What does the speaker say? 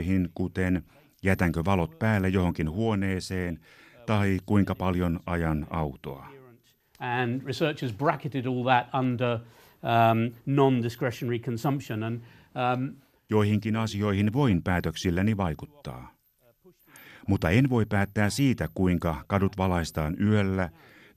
kuten jätänkö valot päälle johonkin huoneeseen, tai kuinka paljon ajan autoa. Joihinkin asioihin voin päätöksilläni vaikuttaa. Mutta en voi päättää siitä, kuinka kadut valaistaan yöllä,